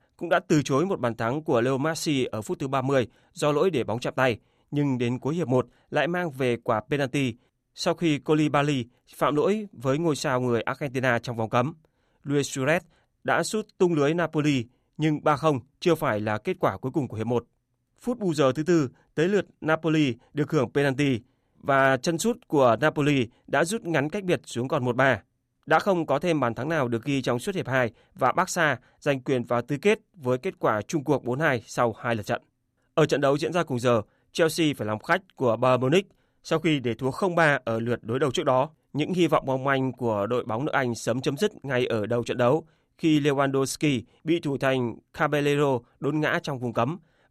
cũng đã từ chối một bàn thắng của Leo Messi ở phút thứ 30 do lỗi để bóng chạm tay, nhưng đến cuối hiệp 1 lại mang về quả penalty sau khi Colibali phạm lỗi với ngôi sao người Argentina trong vòng cấm. Luis Suarez đã sút tung lưới Napoli nhưng 3-0 chưa phải là kết quả cuối cùng của hiệp 1. Phút bù giờ thứ tư, tới lượt Napoli được hưởng penalty và chân sút của Napoli đã rút ngắn cách biệt xuống còn 1-3. Đã không có thêm bàn thắng nào được ghi trong suốt hiệp 2 và Barca giành quyền vào tứ kết với kết quả chung cuộc 4-2 sau hai lượt trận. Ở trận đấu diễn ra cùng giờ, Chelsea phải làm khách của Bayern Munich sau khi để thua 0-3 ở lượt đối đầu trước đó, những hy vọng mong manh của đội bóng nước Anh sớm chấm dứt ngay ở đầu trận đấu khi Lewandowski bị thủ thành Caballero đốn ngã trong vùng cấm